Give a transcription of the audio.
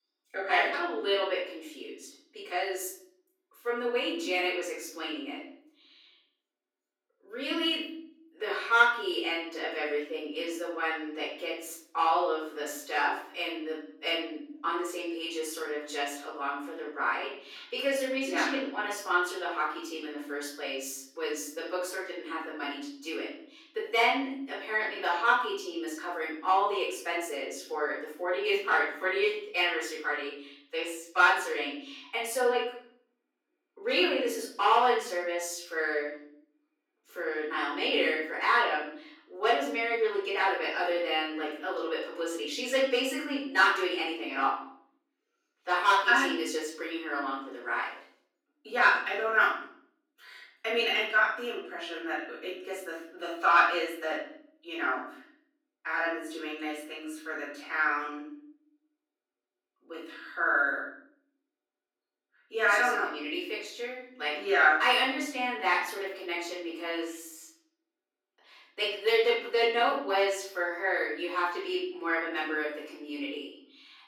Okay. I got a little bit confused because from the way Janet was explaining it really the hockey end of everything is the one that gets all of the stuff and the and on the same page as sort of just along for the ride. Because the reason yeah. she didn't want to sponsor the hockey team in the first place was the bookstore didn't have the money to do it. But then apparently the hockey team is covering all the expenses for the 40th part, 40th anniversary party, the sponsoring. And so, like, really, this is all in service for. For Niall Mader, for Adam, what does Mary really get out of it other than like a little bit publicity? She's like basically not doing anything at all. The hockey team I, is just bringing her along for the ride. Yeah, I don't know. I mean, I got the impression that I guess the the thought is that you know Adam is doing nice things for the town with her. Yeah, I don't she's a know. Community fixture, like, yeah, I understand that sort of connection because, like, the the the note was for her. You have to be more of a member of the community,